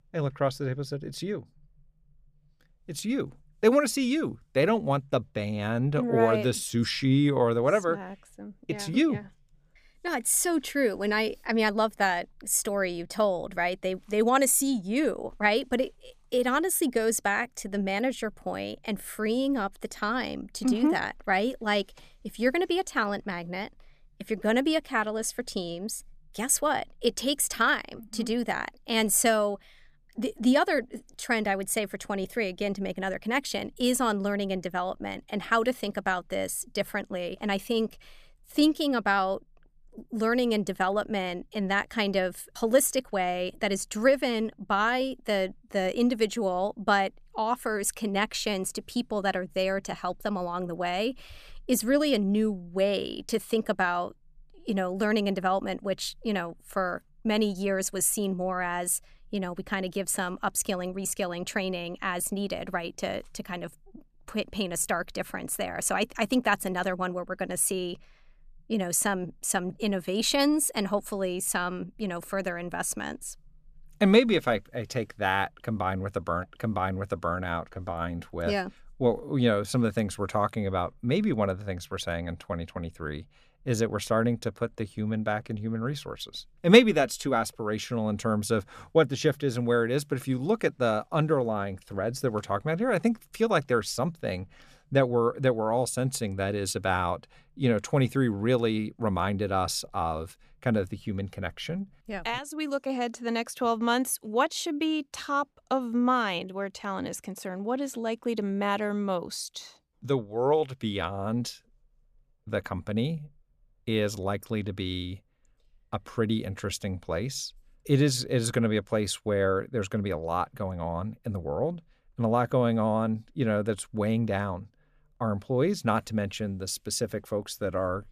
I looked across the table and said, it's you. It's you. They want to see you. They don't want the band right. or the sushi or the whatever. And, yeah. It's you. Yeah. No, it's so true. When I I mean I love that story you told, right? They they want to see you, right? But it it honestly goes back to the manager point and freeing up the time to mm-hmm. do that, right? Like if you're going to be a talent magnet, if you're going to be a catalyst for teams, guess what? It takes time mm-hmm. to do that. And so the, the other trend i would say for 23 again to make another connection is on learning and development and how to think about this differently and i think thinking about learning and development in that kind of holistic way that is driven by the the individual but offers connections to people that are there to help them along the way is really a new way to think about you know learning and development which you know for many years was seen more as you know we kind of give some upskilling reskilling training as needed right to, to kind of put, paint a stark difference there so i, I think that's another one where we're going to see you know some some innovations and hopefully some you know further investments and maybe if i, I take that combined with the burn combined with the burnout combined with yeah. well you know some of the things we're talking about maybe one of the things we're saying in 2023 is that we're starting to put the human back in human resources and maybe that's too aspirational in terms of what the shift is and where it is but if you look at the underlying threads that we're talking about here i think feel like there's something that we're that we're all sensing that is about you know 23 really reminded us of kind of the human connection. Yeah. as we look ahead to the next 12 months what should be top of mind where talent is concerned what is likely to matter most the world beyond the company is likely to be a pretty interesting place. It is it is going to be a place where there's going to be a lot going on in the world and a lot going on, you know, that's weighing down our employees, not to mention the specific folks that are,